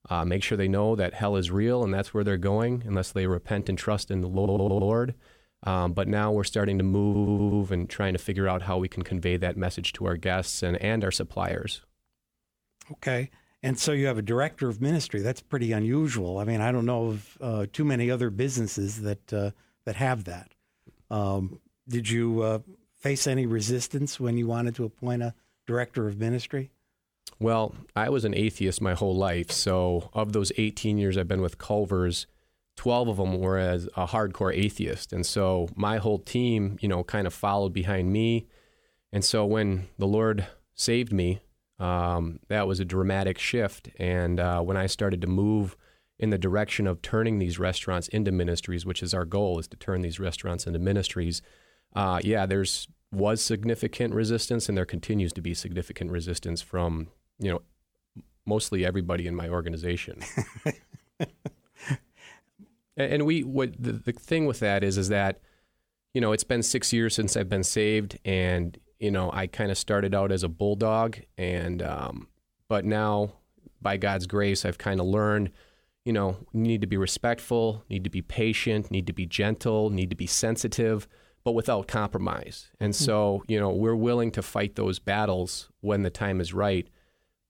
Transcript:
make sure they know that hell is real and that's where they're going unless they repent and trust in the Lord. Um, but now we're starting to move and trying to figure out how we can convey that message to our guests and and our suppliers. Okay, and so you have a director of ministry. That's pretty unusual. I mean, I don't know of uh, too many other businesses that uh, that have that. Um, did you uh, face any resistance when you wanted to appoint a director of ministry? Well, I was an atheist my whole life. So of those eighteen years I've been with Culvers, twelve of them were as a hardcore atheist. And so my whole team, you know, kind of followed behind me. And so when the Lord saved me, um, that was a dramatic shift. And uh, when I started to move in the direction of turning these restaurants into ministries, which is our goal is to turn these restaurants into ministries, uh, yeah, there's was significant resistance, and there continues to be significant resistance from, you know, mostly everybody in my organization. and we what the, the thing with that is is that, you know it's been six years since I've been saved, and you know, I kind of started out as a bulldog. and um, but now, by God's grace, I've kind of learned, you know, you need to be respectful, need to be patient, need to be gentle, need to be sensitive. But without compromise, and so you know we're willing to fight those battles when the time is right.